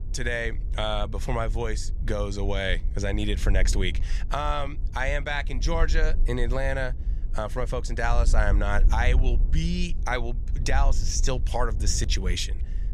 today uh, before my voice goes away because I need it for next week. Um, I am back in Georgia, in Atlanta. Uh, for my folks in Dallas, I am not. I will be, I will, Dallas is still part of the situation.